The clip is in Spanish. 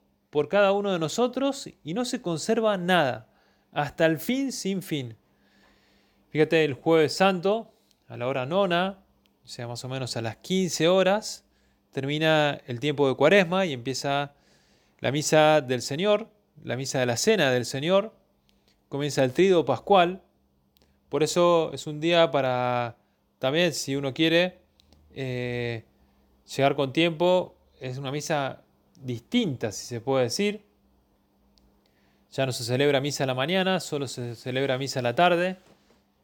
por cada uno de nosotros y no se conserva nada. Hasta el fin sin fin. Fíjate, el Jueves Santo, a la hora nona, o sea, más o menos a las 15 horas, termina el tiempo de Cuaresma y empieza la misa del Señor la misa de la cena del Señor, comienza el trío pascual, por eso es un día para también si uno quiere eh, llegar con tiempo, es una misa distinta si se puede decir, ya no se celebra misa en la mañana, solo se celebra misa en la tarde,